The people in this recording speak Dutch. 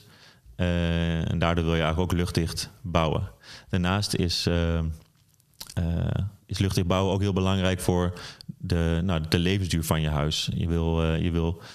Uh, en daardoor wil je eigenlijk ook luchtdicht bouwen. Daarnaast is, uh, uh, is luchtdicht bouwen ook heel belangrijk voor de, nou, de levensduur van je huis. Je wil, uh, je wil,